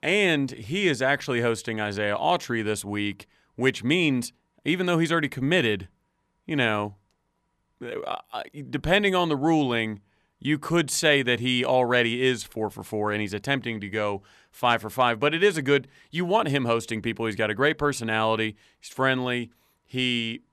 And he is actually hosting Isaiah Autry this week, which means even though he's already committed, you know, depending on the ruling, you could say that he already is four for four and he's attempting to go five for five. but it is a good you want him hosting people. He's got a great personality, he's friendly. He